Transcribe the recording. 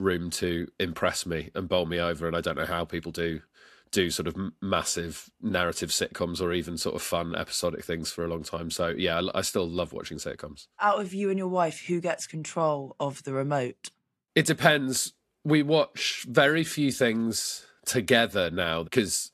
room to impress me and bowl me over and i don't know how people do do sort of massive narrative sitcoms or even sort of fun episodic things for a long time so yeah I, I still love watching sitcoms out of you and your wife who gets control of the remote. it depends we watch very few things together now because